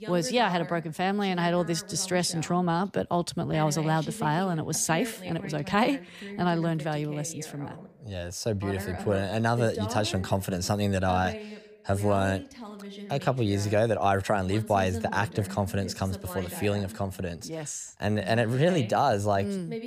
was yeah, I had a broken family and I had all this distress and trauma, but ultimately I was allowed to fail and it was safe and it was okay and I learned valuable lessons from that. Yeah, it's so beautifully put. Another you touched on confidence something that I have learned a couple of years ago, that I try and live by is the act of confidence comes before the feeling of confidence. Yes, and and it really does. Like mm.